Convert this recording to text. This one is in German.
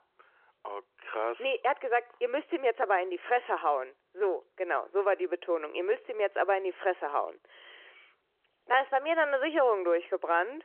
Oh krass. Nee, er hat gesagt, ihr müsst ihm jetzt aber in die Fresse hauen. So, genau, so war die Betonung, ihr müsst ihm jetzt aber in die Fresse hauen. Da ist bei mir dann eine Sicherung durchgebrannt